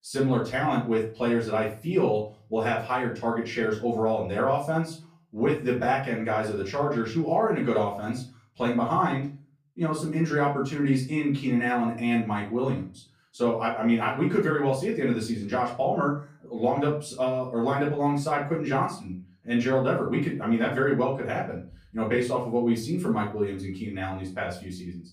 similar talent with players that I feel will have higher target shares overall in their offense with the back end guys of the Chargers who are in a good offense playing behind, you know, some injury opportunities in Keenan Allen and Mike Williams. So I, I mean, I, we could very well see at the end of the season Josh Palmer lined up uh, or lined up alongside Quinton Johnston and Gerald Everett. We could, I mean, that very well could happen. You know, based off of what we've seen from Mike Williams and Keenan Allen these past few seasons.